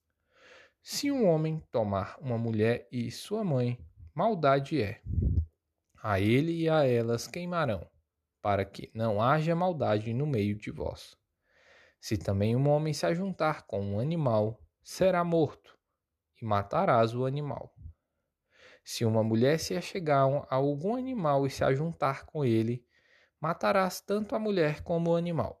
Se um homem tomar uma mulher e sua mãe, maldade é. A ele e a elas queimarão, para que não haja maldade no meio de vós. Se também um homem se ajuntar com um animal, será morto e matarás o animal. Se uma mulher se achegar a algum animal e se ajuntar com ele, Matarás tanto a mulher como o animal.